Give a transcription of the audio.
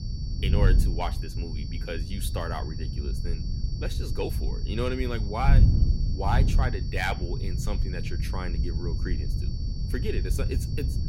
in order to watch this movie because you start out ridiculous then let's just go for it you know what i mean like why why try to dabble in something that you're trying to give real credence to forget it it's a, it's it's